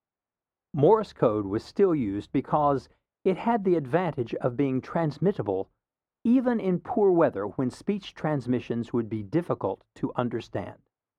Morse code was still used because it had the advantage of being transmittable even in poor weather, when speech transmissions would be difficult to understand.